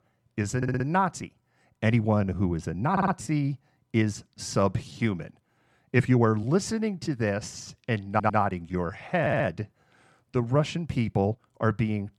is a Nazi. Anyone who is a Nazi is subhuman. If you are listening to this and nodding your head, the Russian people are being